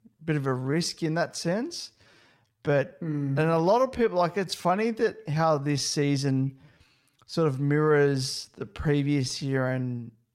a bit of a risk in that sense. But mm. and a lot of people like it's funny that how this season. Sort of mirrors the previous year and